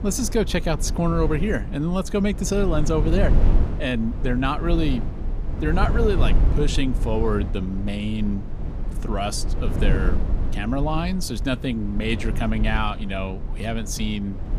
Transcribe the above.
let's just go check out this corner over here and then let's go make this other lens over there. And they're not really, they're not really like pushing forward the main thrust of their camera lines. There's nothing major coming out. You know, we haven't seen